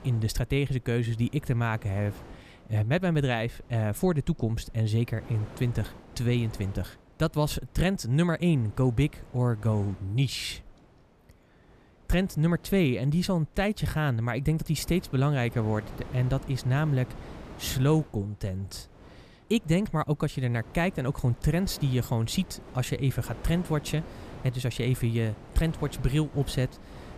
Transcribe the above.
in de strategische keuzes die ik te maken heb uh, met mijn bedrijf uh, voor de toekomst en zeker in 2022. Dat was trend nummer 1. Go big or go niche. Trend nummer twee, en die zal een tijdje gaan, maar ik denk dat die steeds belangrijker wordt. En dat is namelijk slow content. Ik denk maar ook als je er naar kijkt en ook gewoon trends die je gewoon ziet als je even gaat trendwatchen. En dus als je even je trendwatchbril bril opzet,